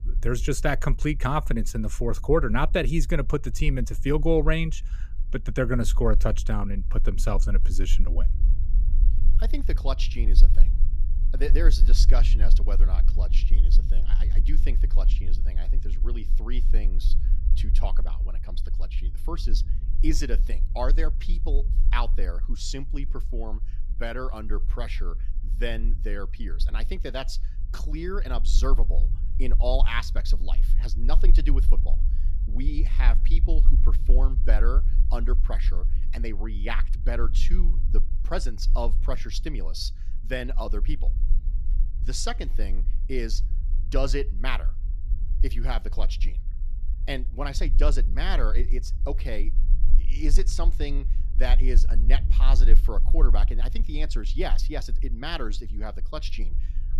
there's just that complete confidence in the fourth quarter not that he's going to put the team into field goal range but that they're going to score a touchdown and put themselves in a position to win i think the clutch gene is a thing there is a discussion as to whether or not clutch gene is a thing i, I do think the clutch gene is a thing i think there's really three things to talk about when it comes to the clutch gene the first is is it a thing are there people out there who simply perform better under pressure than their peers and i think that that's clear and observable in all aspects of life it has nothing to do with football we have people who perform better under pressure and they react better to the presence of pressure stimulus than other people the second thing is does it matter if you have the clutch gene and when i say does it matter it, it's okay is it something that is a net positive for a quarterback and i think the answer is yes yes it, it matters if you have the clutch gene